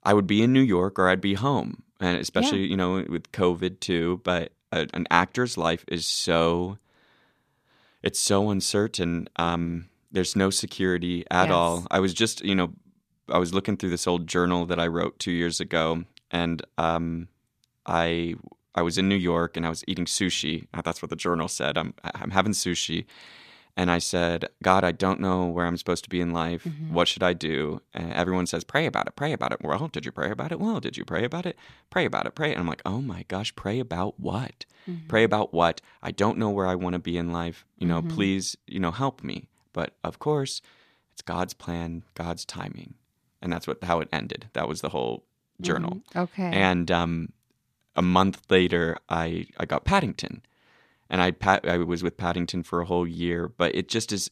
I would be in New York or I'd be home, and especially yeah. you know with COVID too. But a, an actor's life is so it's so uncertain. Um, there's no security at yes. all. I was just you know I was looking through this old journal that I wrote two years ago, and um. I I was in New York and I was eating sushi. That's what the journal said. I'm I'm having sushi and I said, "God, I don't know where I'm supposed to be in life. Mm-hmm. What should I do?" And everyone says pray about it. Pray about it. Well, did you pray about it? Well, did you pray about it? Pray about it. Pray. And I'm like, "Oh my gosh, pray about what? Mm-hmm. Pray about what? I don't know where I want to be in life. You know, mm-hmm. please, you know, help me." But of course, it's God's plan, God's timing. And that's what how it ended. That was the whole journal. Mm-hmm. Okay. And um a month later, I, I got Paddington, and I pa- I was with Paddington for a whole year. But it just is.